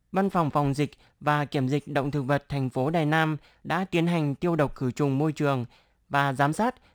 Văn phòng phòng dịch và kiểm dịch động thực vật thành phố Đài Nam đã tiến hành tiêu độc khử trùng môi trường và giám sát